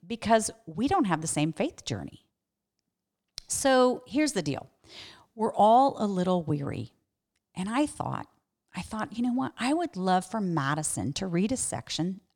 because we don't have the same faith journey. So here's the deal we're all a little weary. And I thought, i thought you know what i would love for madison to read a section